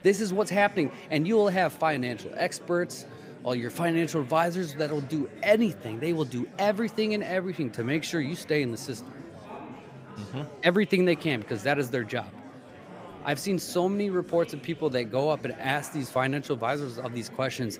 This is what's happening, and you'll have financial experts, all your financial advisors, that will do anything. They will do everything and everything to make sure you stay in the system. Mm-hmm. Everything they can, because that is their job. I've seen so many reports of people that go up and ask these financial advisors of these questions,